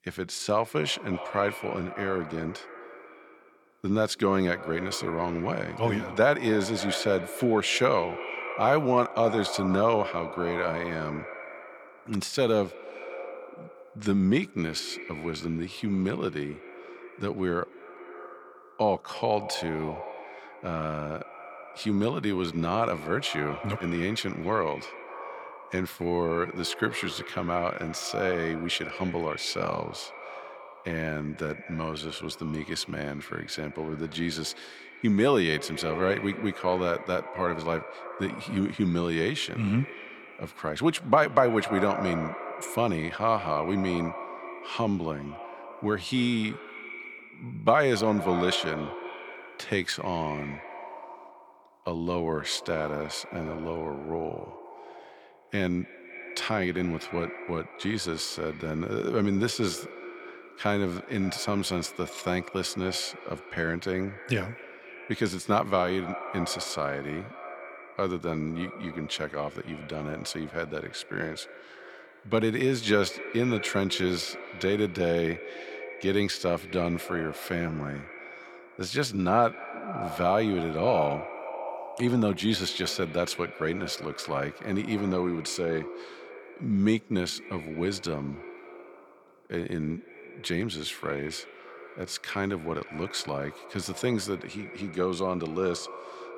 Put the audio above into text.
if it's selfish and prideful and arrogant, then that's going at greatness the wrong way. Oh, yeah. And that is, as you said, for show. I want others to know how great I am instead of the meekness of wisdom, the humility that we're all called to. Uh, humility was not a virtue nope. in the ancient world and for the scriptures to come out and say we should humble ourselves and that moses was the meekest man for example or that jesus humiliates himself right we, we call that that part of his life the humiliation mm-hmm. of christ which by by which we don't mean funny ha-ha we mean humbling where he by his own volition takes on a lower status and a lower role and tie it in with what what Jesus said then. I mean, this is kind of in some sense the thanklessness of parenting, yeah, because it's not valued in society other than you, you can check off that you've done it and so you've had that experience. But it is just in the trenches day to day, getting stuff done for your family. It's just not valued at all. Even though Jesus just said that's what greatness looks like, and even though we would say meekness of wisdom in James's phrase, that's kind of what it looks like. Because the things that he, he goes on to list